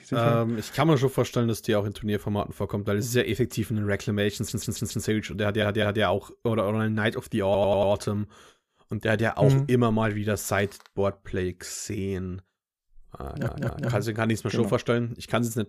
sicher. Ähm, ich kann mir schon vorstellen, dass die auch in Turnierformaten vorkommt, weil mhm. es ist sehr ja effektiv in den Reclamation Sage und der hat ja auch, oder, oder in Night of the Autumn. Und der hat ja auch hm. immer mal wieder Sideboard-Play gesehen. Äh, kann ja. ich es mir genau. schon vorstellen? Ich kann es